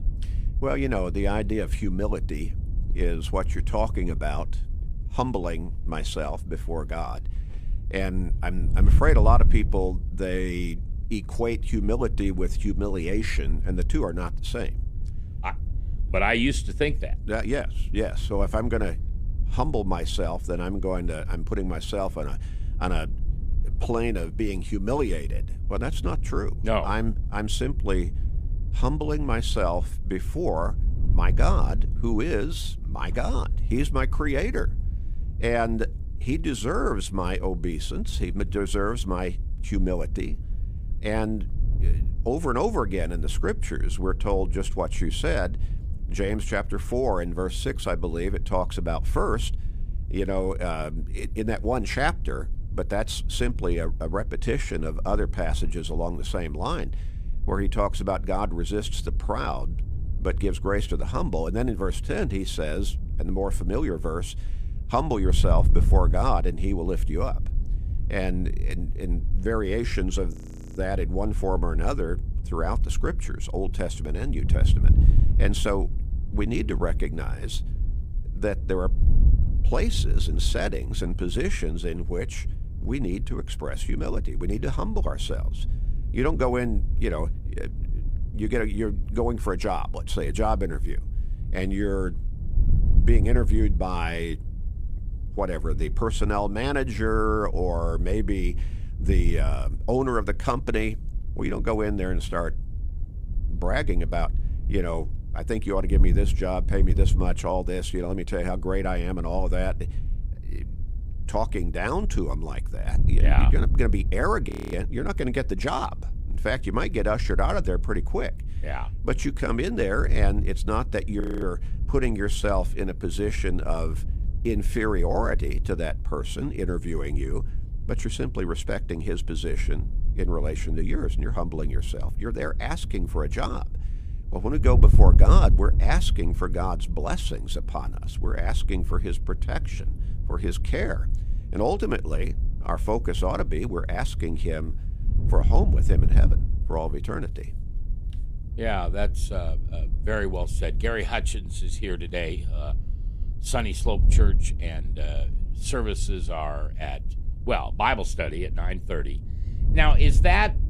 Well, you know, the idea of humility is what you're talking about, humbling myself before God. And I'm, I'm afraid a lot of people, they equate humility with humiliation, and the two are not the same. But I used to think that. Uh, yes, yes. So if I'm going to humble myself, then I'm going to I'm putting myself on a on a plane of being humiliated. Well, that's not true. No, I'm I'm simply humbling myself before my God, who is my God. He's my Creator, and He deserves my obeisance. He deserves my humility. And over and over again in the Scriptures, we're told just what you said. James chapter 4 and verse 6, I believe, it talks about first, you know, um, in that one chapter, but that's simply a, a repetition of other passages along the same line where he talks about God resists the proud but gives grace to the humble. And then in verse 10, he says, in the more familiar verse, humble yourself before God and he will lift you up. And in, in variations of that in one form or another throughout the scriptures, Old Testament and New Testament. And so, we need to recognize that there are places and settings and positions in which we need to express humility. We need to humble ourselves. You don't go in, you know, you get a, you're going for a job, let's say a job interview, and you're being interviewed by whatever the personnel manager or maybe the uh, owner of the company. Well, you don't go in there and start bragging about, you know. I think you ought to give me this job, pay me this much, all this. You know, let me tell you how great I am, and all of that. Talking down to them like that, yeah. you're not going to be arrogant. You're not going to get the job. In fact, you might get ushered out of there pretty quick. Yeah. But you come in there, and it's not that you're putting yourself in a position of inferiority to that person interviewing you, but you're simply respecting his position in relation to yours, and you're humbling yourself. You're there asking for a job. Well, when we go before God, we're asking for God's blessings upon us. We're asking for His protection, for His care, and ultimately, our focus ought to be: we're asking Him for a home with Him in heaven for all of eternity. Yeah, that's uh, uh, very well said. Gary Hutchins is here today, uh, Sunny Slope Church, and uh, services are at well Bible study at nine thirty. Now, is that